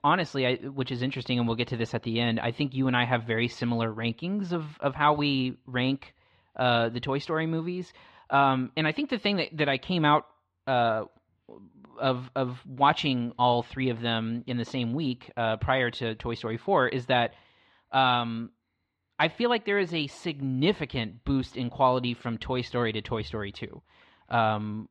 honestly, I, which is interesting, and we'll get to this at the end. I think you and I have very similar rankings of, of how we rank uh, the Toy Story movies. Um, and I think the thing that, that I came out uh, of of watching all three of them in the same week uh, prior to Toy Story four is that um, I feel like there is a significant boost in quality from Toy Story to Toy Story two, um,